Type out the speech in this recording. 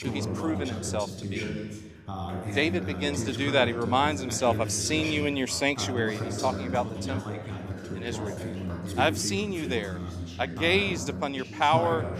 who He's proven Himself to be. David begins to do that. He reminds himself, I've seen you in your sanctuary, and He's talking about the temple in israel i've seen you there i gazed upon your power